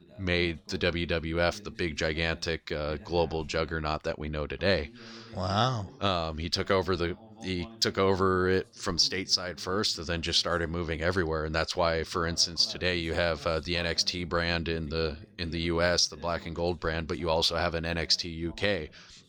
made the WWF the big gigantic uh, global juggernaut that we know today. Wow! Um, he took over the. He took over it from Stateside first, and then just started moving everywhere. And that's why, for instance, today you have uh, the NXT brand in the in the US, the Black and Gold brand, but you also have an NXT UK.